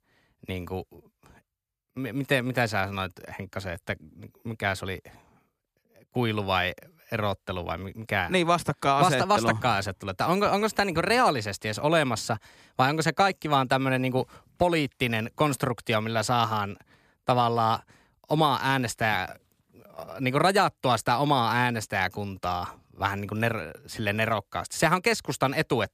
niin kuin, miten, mitä sä sanoit Henkkasen, se, että mikä se oli kuilu vai erottelu vai mikä? Niin vastakkaan vasta, onko, onko sitä niin realisesti edes olemassa vai onko se kaikki vaan tämmöinen niin poliittinen konstruktio, millä saadaan tavallaan omaa äänestäjää, niin kuin rajattua sitä omaa äänestäjäkuntaa, vähän niin kuin ner- sille nerokkaasti. Sehän on keskustan etu,